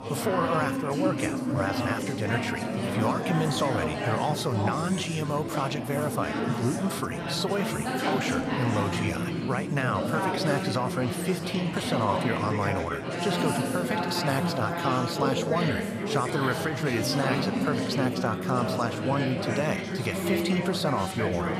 before or after a workout, or as an after-dinner treat. If you are convinced already, they're also non-GMO Project Verified, gluten-free, soy-free, kosher, and low-GI. Right now, Perfect Snacks is offering 15% off your online order. Just go to perfectsnacks.com/wondery. Shop their refrigerated snacks at perfectsnacks.com/wondery today to get 15% off your order.